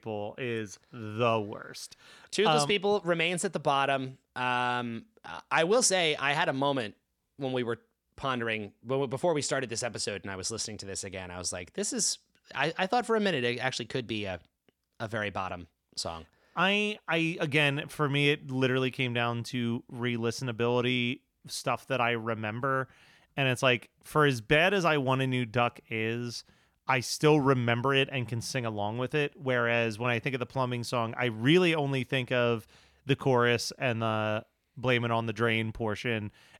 is the worst toothless um, people remains at the bottom Um, i will say i had a moment when we were pondering before we started this episode and i was listening to this again i was like this is I, I thought for a minute it actually could be a a very bottom song i i again for me it literally came down to re-listenability stuff that i remember and it's like for as bad as i want a new duck is I still remember it and can sing along with it. Whereas when I think of the plumbing song, I really only think of the chorus and the "blaming on the drain" portion.